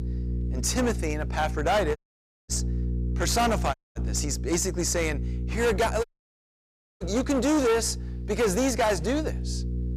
And Timothy and Epaphroditus personified this. He's basically saying, "Here, a guy. Look, you can do this because these guys do this."